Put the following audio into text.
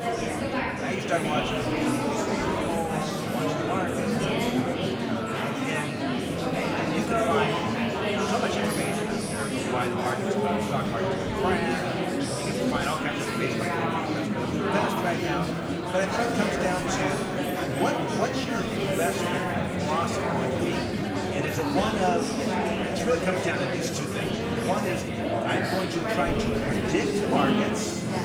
now you start watching cnbc a little more watching the markets right and you can find so much information out there of why the market's about stock market's going to crash you can find all kinds of information why gold is the best place to invest right now but i think it comes down to what what's your investment philosophy going to be and is it one of it really comes down to these two things. One is I'm going to try to predict markets.